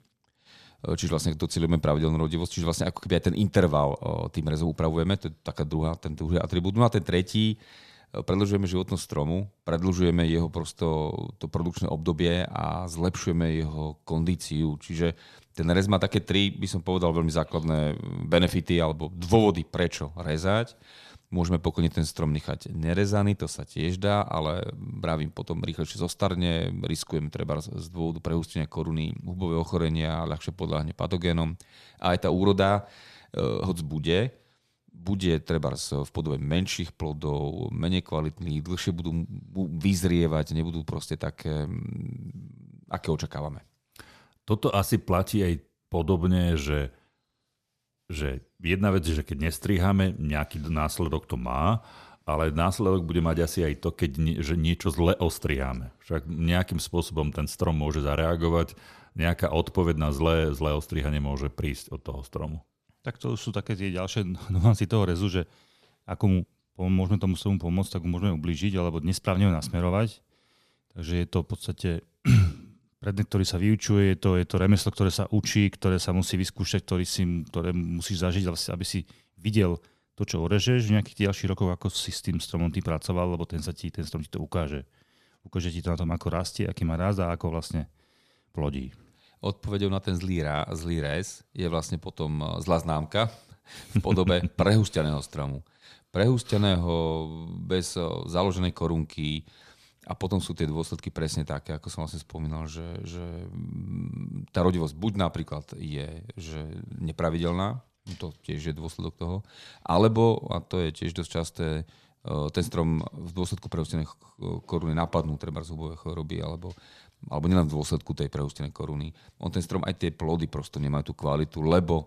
čiže vlastne docílime pravidelnú rodivosť, čiže vlastne ako keby aj ten interval tým rezov upravujeme, to je taká druhá, ten druhý atribút. No a ten tretí, predlžujeme životnosť stromu, predlžujeme jeho prosto to produkčné obdobie a zlepšujeme jeho kondíciu, čiže ten rez má také tri, by som povedal, veľmi základné benefity alebo dôvody, prečo rezať. Môžeme pokojne ten strom nechať nerezaný, to sa tiež dá, ale bravím potom rýchlejšie zostarne, riskujeme treba z dôvodu prehústenia koruny hubové ochorenia, ľahšie podľahne patogénom. A aj tá úroda, hoď bude, bude treba v podobe menších plodov, menej kvalitných, dlhšie budú vyzrievať, nebudú proste také, aké očakávame. Toto asi platí aj podobne, že že jedna vec je, že keď nestriháme, nejaký následok to má, ale následok bude mať asi aj to, keď nie, že niečo zle ostriháme. Však nejakým spôsobom ten strom môže zareagovať, nejaká odpoveď na zlé, zlé, ostrihanie môže prísť od toho stromu. Tak to sú také tie ďalšie nuancy no toho rezu, že ako mu môžeme tomu stromu pomôcť, tak mu môžeme ublížiť alebo nesprávne ho nasmerovať. Takže je to v podstate predne, ktorý sa vyučuje, je to, je to remeslo, ktoré sa učí, ktoré sa musí vyskúšať, ktorý si, ktoré musíš zažiť, aby si videl to, čo orežeš v nejakých ďalších rokoch, ako si s tým stromom ty pracoval, lebo ten, sa ti, ten strom ti to ukáže. Ukáže ti to na tom, ako rastie, aký má rast a ako vlastne plodí. Odpovedou na ten zlý, zlý rez je vlastne potom zlá známka v podobe prehústeného stromu. Prehústeného, bez založenej korunky, a potom sú tie dôsledky presne také, ako som vlastne spomínal, že, že tá rodivosť buď napríklad je že nepravidelná, to tiež je dôsledok toho, alebo, a to je tiež dosť časté, ten strom v dôsledku preústenej koruny napadnú, treba z hubovej choroby, alebo, alebo nielen v dôsledku tej preústenej koruny. On ten strom, aj tie plody proste nemajú tú kvalitu, lebo